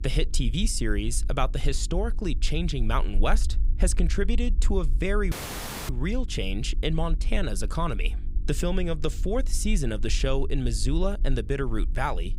the hit TV series about the historically changing Mountain West, has contributed to a very real change in Montana's economy. The filming of the fourth season of the show in Missoula and the Bitterroot Valley